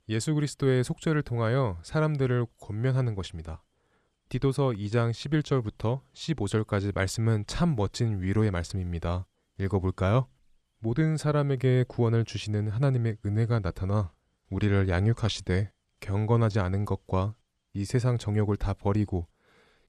예수 그리스도의 속죄를 통하여 사람들을 권면하는 것입니다. 디도서 2장 11절부터 15절까지 말씀은 참 멋진 위로의 말씀입니다. 읽어볼까요? 모든 사람에게 구원을 주시는 하나님의 은혜가 나타나 우리를 양육하시되, 경건하지 않은 것과 이 세상 정욕을 다 버리고,